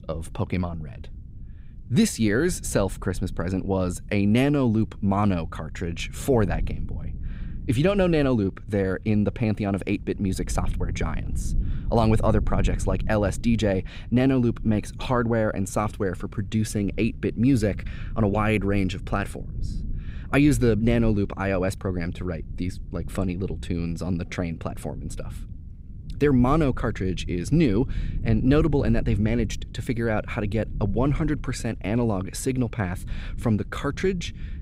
of Pokemon Red. This year's self- Christmas present was a Nanoloop mono cartridge for that Game Boy. If you don't know Nanoloop, they're in the pantheon of eight-bit music software giants. Along with other projects like LSDJ, Nanoloop makes hardware and software for producing 8-bit music on a wide range of platforms. I use the Nanoloop iOS program to write these like funny little tunes on the train platform and stuff. Their mono cartridge is new and notable in that they've managed to figure out how to get a 100% analog signal path from the cartridge